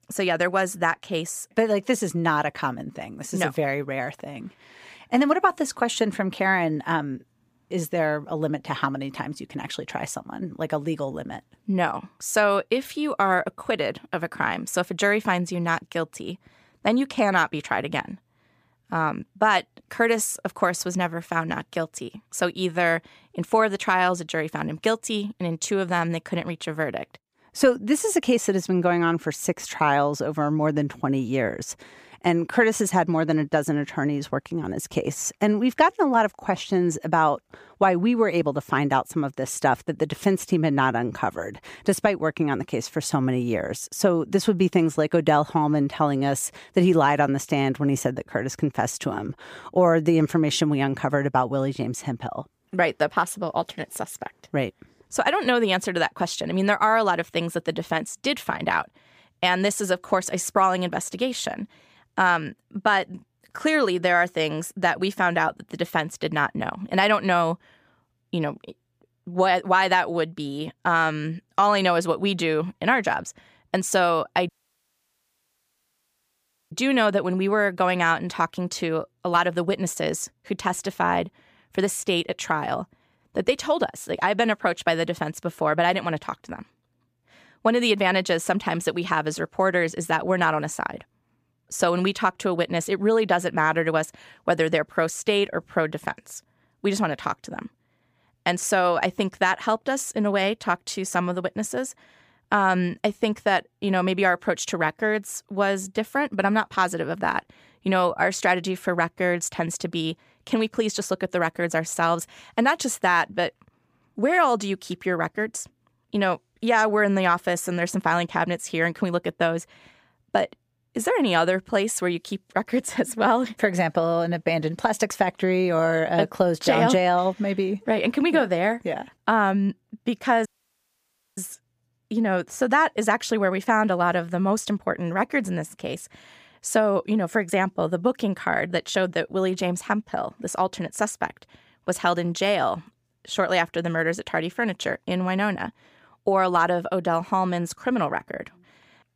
so yeah, there was that case. But like, this is not a common thing. This is no. a very rare thing. And then, what about this question from Karen? Um, is there a limit to how many times you can actually try someone, like a legal limit? No. So, if you are acquitted of a crime, so if a jury finds you not guilty, then you cannot be tried again. Um, but Curtis, of course, was never found not guilty. So, either in four of the trials, a jury found him guilty, and in two of them, they couldn't reach a verdict. So, this is a case that has been going on for six trials over more than 20 years. And Curtis has had more than a dozen attorneys working on his case. And we've gotten a lot of questions about why we were able to find out some of this stuff that the defense team had not uncovered, despite working on the case for so many years. So, this would be things like Odell Holman telling us that he lied on the stand when he said that Curtis confessed to him, or the information we uncovered about Willie James Hemphill. Right, the possible alternate suspect. Right. So, I don't know the answer to that question. I mean, there are a lot of things that the defense did find out. And this is, of course, a sprawling investigation. Um, but clearly there are things that we found out that the defense did not know. And I don't know, you know, wh- why that would be. Um, all I know is what we do in our jobs. And so I do know that when we were going out and talking to a lot of the witnesses who testified for the state at trial, that they told us, like I've been approached by the defense before, but I didn't want to talk to them. One of the advantages sometimes that we have as reporters is that we're not on a side so when we talk to a witness it really doesn't matter to us whether they're pro-state or pro-defense we just want to talk to them and so i think that helped us in a way talk to some of the witnesses um, i think that you know maybe our approach to records was different but i'm not positive of that you know our strategy for records tends to be can we please just look at the records ourselves and not just that but where all do you keep your records you know yeah we're in the office and there's some filing cabinets here and can we look at those but is there any other place where you keep records as well? For example, an abandoned plastics factory or a, a closed jail. Down jail, maybe? Right. And can we yeah. go there? Yeah. Um, because, you know, so that is actually where we found a lot of the most important records in this case. So, you know, for example, the booking card that showed that Willie James Hempill, this alternate suspect, was held in jail shortly after the murders at Tardy Furniture in Winona, or a lot of Odell Hallman's criminal record.